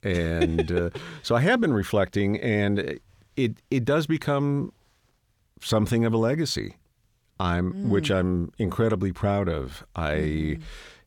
and uh, so I have been reflecting and it it does become something of a legacy I'm, mm. Which I'm incredibly proud of. I